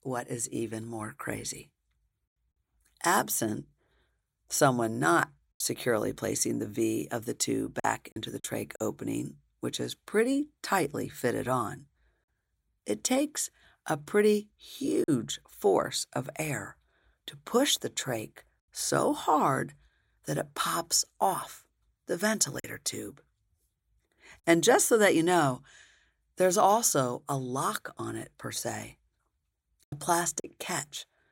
what is even more crazy. Absent someone not securely placing the V of the two back into the trach opening, which is pretty tightly fitted on. It takes a pretty huge force of air to push the trach so hard that it pops off the ventilator tube. And just so that you know, there's also a lock on it, per se, a plastic catch